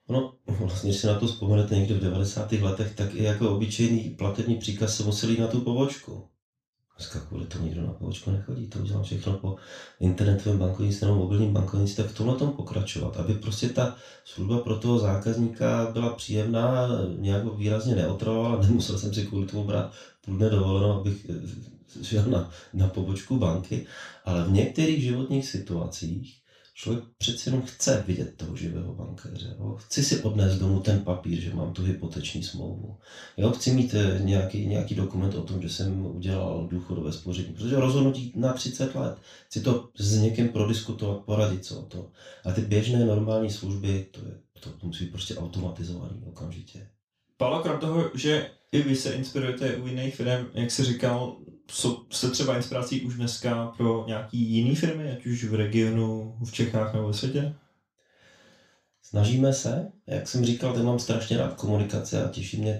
No, vlastně, když se na to vzpomenete někde v 90. letech, tak i jako obyčejný platební příkaz se musel jít na tu pobočku. Dneska kvůli tomu nikdo na pobočku nechodí, to udělám všechno po internetovém bankovním nebo mobilním bankovnictví, tak v tomhle tom pokračovat, aby prostě ta služba pro toho zákazníka byla příjemná, nějak ho výrazně neotravovala, nemusel jsem si kvůli tomu brát půl dne dovoleno, abych šel na, na pobočku banky, ale v některých životních situacích Člověk přeci jenom chce vidět toho živého bankéře. Jo? Chci si odnést domů ten papír, že mám tu hypoteční smlouvu. Jo? Chci mít nějaký, nějaký dokument o tom, že jsem udělal důchodové spoření. Protože rozhodnutí na 30 let. Chci to s někým prodiskutovat, poradit se o tom. A ty běžné normální služby, to je to, to musí být prostě automatizovaný okamžitě. Palo, krom toho, že i vy se inspirujete u jiných firm, jak si říkal, jste třeba inspirací už dneska pro nějaký jiný firmy, ať už v regionu, v Čechách nebo ve světě? Snažíme se, jak jsem říkal, tak mám strašně rád komunikaci a těší mě